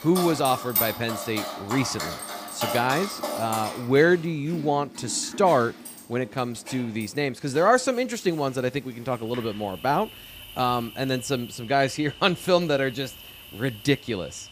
who was offered by Penn State recently. So, guys, uh, where do you want to start when it comes to these names? Because there are some interesting ones that I think we can talk a little bit more about, um, and then some some guys here on film that are just ridiculous.